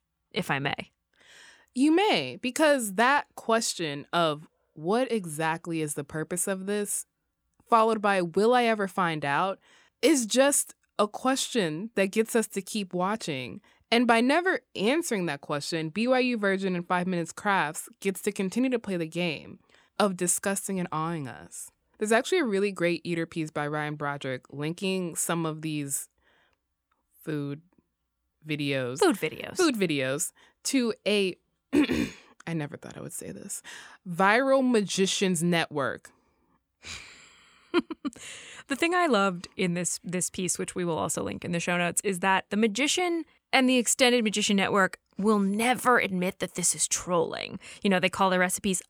if I may. You may, because that question of what exactly is the purpose of this, followed by will I ever find out? Is just a question that gets us to keep watching, and by never answering that question, BYU Virgin and Five Minutes Crafts gets to continue to play the game of disgusting and awing us. There's actually a really great eater piece by Ryan Broderick linking some of these food videos, food videos, food videos to a. I never thought I would say this, viral magicians network. the thing I loved in this this piece, which we will also link in the show notes, is that the magician and the extended magician network will never admit that this is trolling. You know, they call the recipes